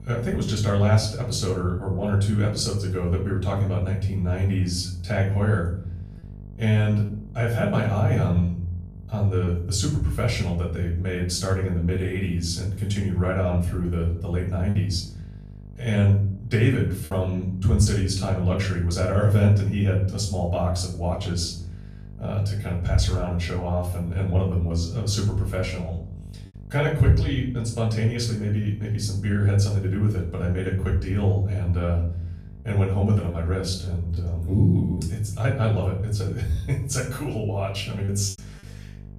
i think it was just our last episode or or one or two episodes ago that we were talking about 1990s tag heuer and i've had my eye on on the the super professional that they made starting in the mid 80s and continued right on through the the late 90s and david from twin cities time and luxury was at our event and he had a small box of watches uh to kind of pass around and show off and and one of them was a super professional kind of quickly and spontaneously maybe maybe some beer had something to do with it but i made a quick deal and uh and went home with it on my wrist and um Ooh. it's I, I love it it's a it's a cool watch i mean it's